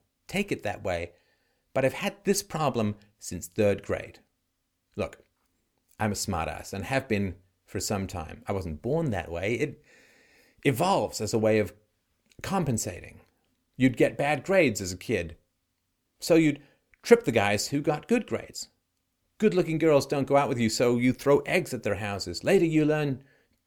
take it that way but i've had this problem since third grade look i'm a smartass and have been for some time i wasn't born that way it evolves as a way of. Compensating. You'd get bad grades as a kid, so you'd trip the guys who got good grades. Good looking girls don't go out with you, so you throw eggs at their houses. Later, you learn